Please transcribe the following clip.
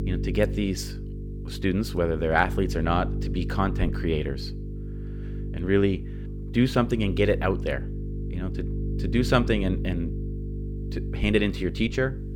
you know to get these students, whether they're athletes or not, to be content creators and really do something and get it out there, you know to to do something and, and to hand it in to your teacher